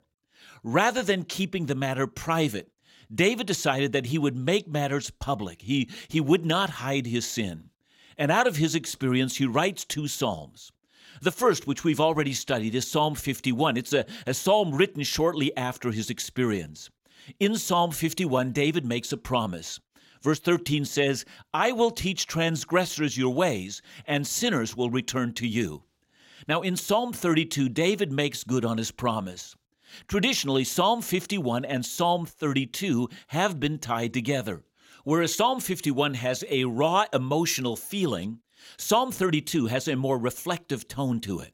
Rather than keeping the matter private, David decided that he would make matters public. He, he would not hide his sin. And out of his experience, he writes two psalms. The first, which we've already studied, is Psalm 51. It's a, a psalm written shortly after his experience. In Psalm 51, David makes a promise. Verse 13 says, I will teach transgressors your ways, and sinners will return to you. Now, in Psalm 32, David makes good on his promise. Traditionally, Psalm 51 and Psalm 32 have been tied together. Whereas Psalm 51 has a raw emotional feeling, Psalm 32 has a more reflective tone to it.